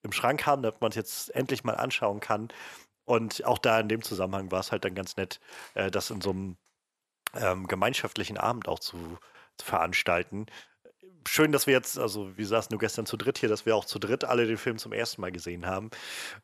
im Schrank haben, damit man es jetzt endlich mal anschauen kann. Und auch da in dem Zusammenhang war es halt dann ganz nett, äh, das in so einem ähm, gemeinschaftlichen Abend auch zu, zu veranstalten. Schön, dass wir jetzt, also wie saßen du gestern zu dritt hier, dass wir auch zu dritt alle den Film zum ersten Mal gesehen haben.